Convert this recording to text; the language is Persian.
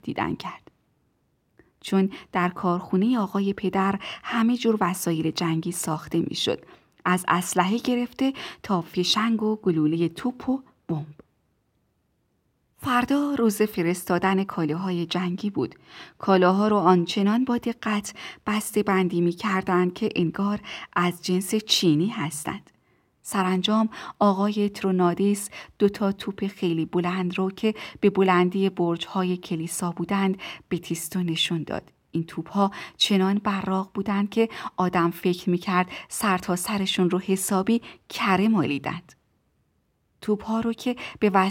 دیدن کرد. چون در کارخونه آقای پدر همه جور وسایل جنگی ساخته میشد از اسلحه گرفته تا فشنگ و گلوله توپ و بمب فردا روز فرستادن کالاهای جنگی بود کالاها رو آنچنان با دقت بسته بندی می کردند که انگار از جنس چینی هستند سرانجام آقای ترونادیس دوتا توپ خیلی بلند رو که به بلندی برج های کلیسا بودند به تیستو نشون داد این توپ ها چنان براق بودند که آدم فکر می کرد سر تا سرشون رو حسابی کره مالیدند توپ ها رو که به